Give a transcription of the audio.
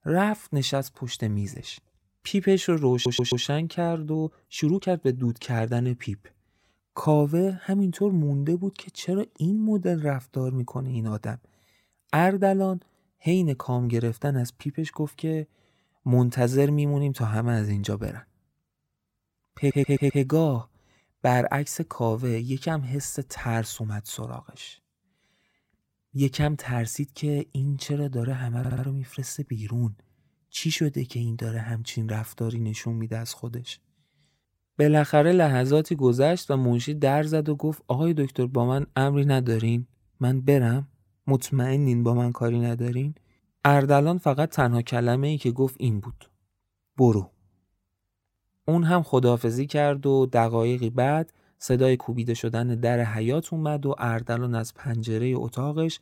رفت نشست پشت میزش پیپش رو روشن کرد و شروع کرد به دود کردن پیپ کاوه همینطور مونده بود که چرا این مدل رفتار میکنه این آدم اردلان حین کام گرفتن از پیپش گفت که منتظر میمونیم تا همه از اینجا برن پگاه برعکس کاوه یکم حس ترس اومد سراغش یکم ترسید که این چرا داره همه رو میفرسته بیرون چی شده که این داره همچین رفتاری نشون میده از خودش بالاخره لحظاتی گذشت و منشی در زد و گفت آقای دکتر با من امری ندارین من برم مطمئنین با من کاری ندارین اردلان فقط تنها کلمه ای که گفت این بود برو اون هم خدافزی کرد و دقایقی بعد صدای کوبیده شدن در حیات اومد و اردلان از پنجره اتاقش